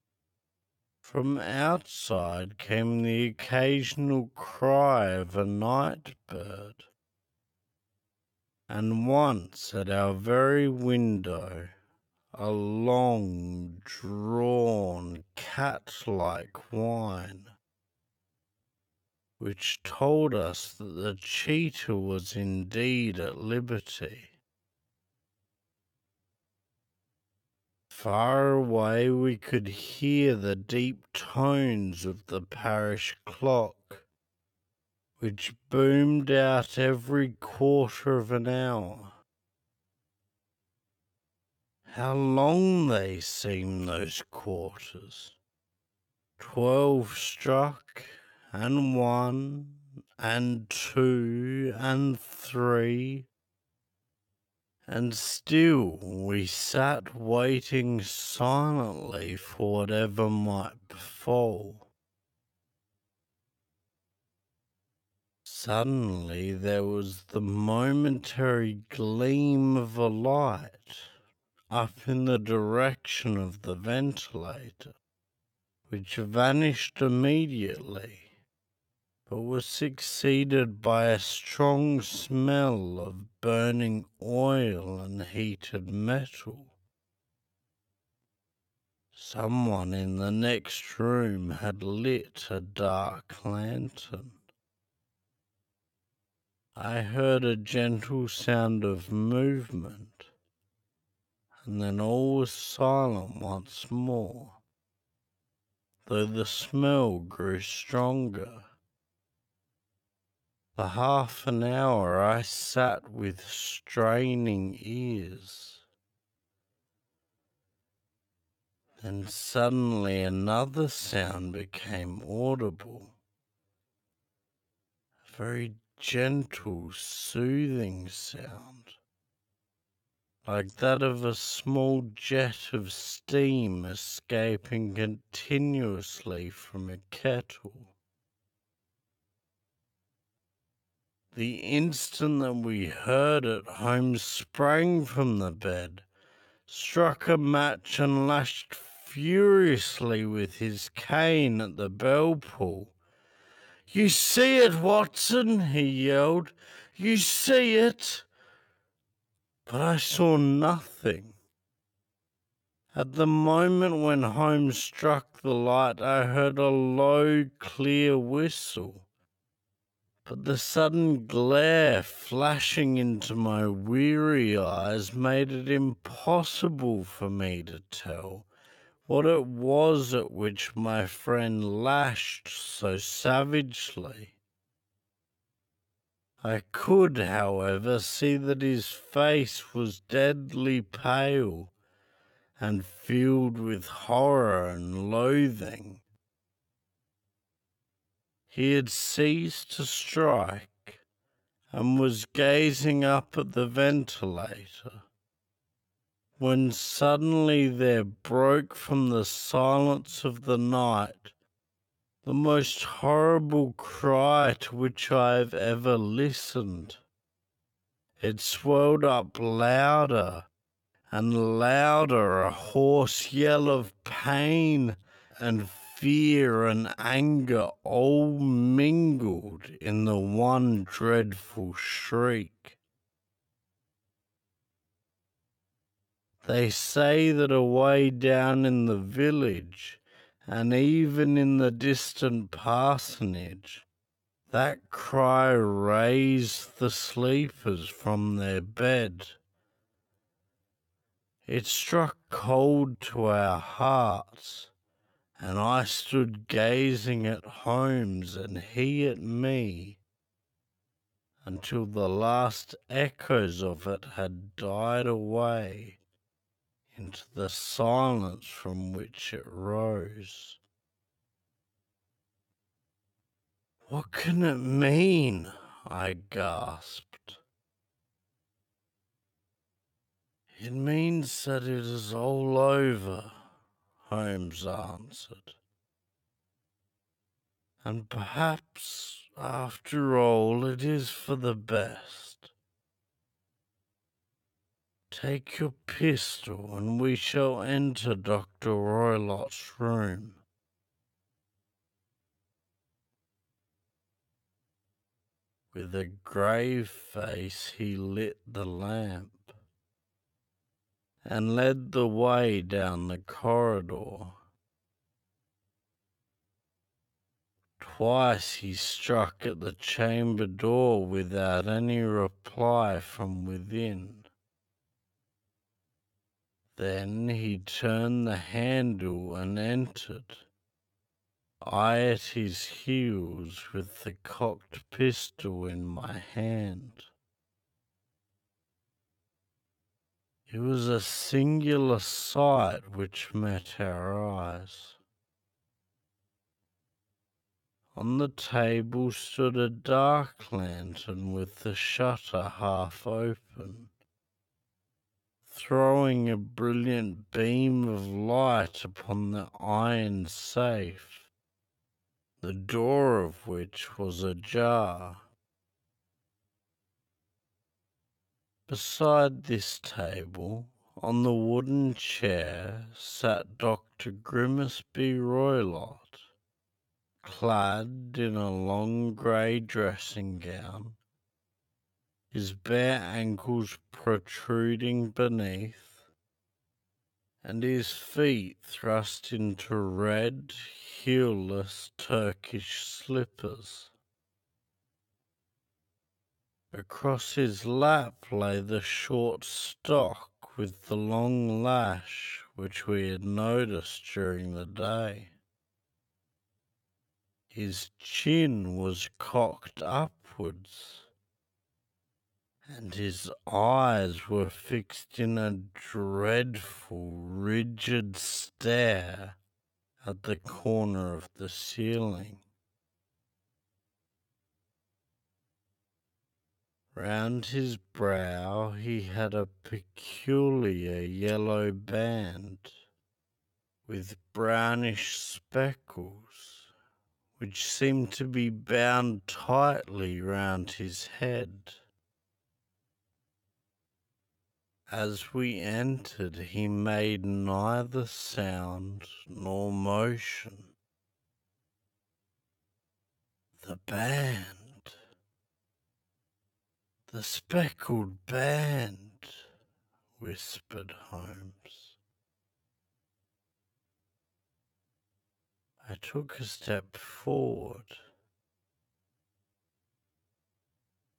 From outside came the occasional cry of a night bird, and once at our very window a long, drawn, cat like whine, which told us that the cheetah was indeed at liberty. Far away we could hear the deep tones of the parish clock. Which boomed out every quarter of an hour. How long they seemed, those quarters! Twelve struck, and one, and two, and three, and still we sat waiting silently for whatever might befall. Suddenly there was the momentary gleam of a light up in the direction of the ventilator, which vanished immediately, but was succeeded by a strong smell of burning oil and heated metal. Someone in the next room had lit a dark lantern. I heard a gentle sound of movement, and then all was silent once more, though the smell grew stronger. For half an hour I sat with straining ears. Then suddenly another sound became audible, a very gentle, soothing sound, like that of a small jet of steam escaping continuously from a kettle the instant that we heard it holmes sprang from the bed struck a match and lashed furiously with his cane at the bell pull you see it watson he yelled you see it. but i saw nothing at the moment when holmes struck the light i heard a low clear whistle but the sudden glare flashing into my weary eyes made it impossible for me to tell what it was at which my friend lashed so savagely i could however see that his face was deadly pale and filled with horror and loathing. He had ceased to strike, and was gazing up at the ventilator, when suddenly there broke from the silence of the night the most horrible cry to which I have ever listened. It swelled up louder and louder, a hoarse yell of pain and fear and anger all mingled in the one dreadful shriek. They say that away down in the village, and even in the distant parsonage, that cry raised the sleepers from their bed. It struck cold to our hearts. And I stood gazing at Holmes and he at me until the last echoes of it had died away into the silence from which it rose. What can it mean? I gasped. It means that it is all over, Holmes answered, and perhaps, after all, it is for the best. Take your pistol and we shall enter Dr. Roylott's room. With a grave face, he lit the lamp and led the way down the corridor twice he struck at the chamber door without any reply from within then he turned the handle and entered i at his heels with the cocked pistol in my hand it was a singular sight which met our eyes on the table stood a dark lantern with the shutter half open throwing a brilliant beam of light upon the iron safe the door of which was ajar beside this table on the wooden chair sat dr Grimace B. roylott Clad in a long grey dressing gown, his bare ankles protruding beneath, and his feet thrust into red, heelless Turkish slippers. Across his lap lay the short stock with the long lash which we had noticed during the day. His chin was cocked upwards, and his eyes were fixed in a dreadful, rigid stare at the corner of the ceiling. Round his brow he had a peculiar yellow band. With brownish speckles, which seemed to be bound tightly round his head. As we entered, he made neither sound nor motion. The band! The speckled band! whispered Holmes. I took a step forward.